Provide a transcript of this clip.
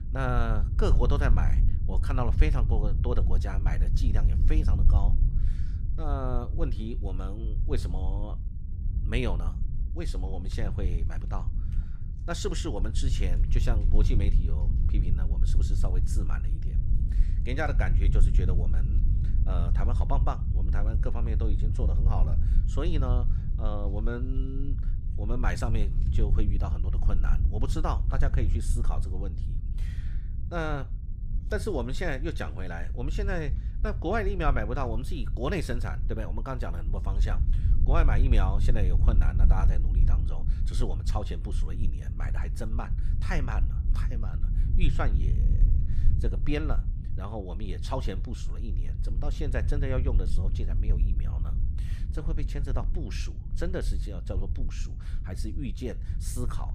那各国都在买，我看到了非常多多的国家买的剂量也非常的高。那问题我们为什么没有呢？为什么我们现在会买不到？那是不是我们之前就像国际媒体有批评呢？我们是不是稍微自满了一点？给人家的感觉就是觉得我们呃台湾好棒棒，我们台湾各方面都已经做得很好了，所以呢呃我们我们买上面就会遇到很多的困难。我不知道，大家可以去思考这个问题。那、呃。但是我们现在又讲回来，我们现在那国外的疫苗买不到，我们自己国内生产，对不对？我们刚讲了很多方向，国外买疫苗现在有困难，那大家在努力当中，只是我们超前部署了一年，买的还真慢，太慢了，太慢了，预算也这个编了。然后我们也超前部署了一年，怎么到现在真的要用的时候，竟然没有疫苗呢？这会被牵扯到部署，真的是叫叫做部署，还是预见思考